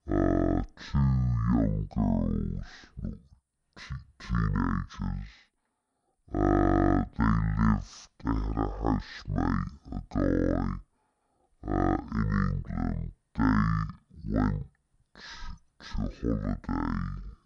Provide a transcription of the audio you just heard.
uh, two young girls, not t- teenagers. Uh, they lived. They had a housemate, a guy uh, in England. They went to, to holiday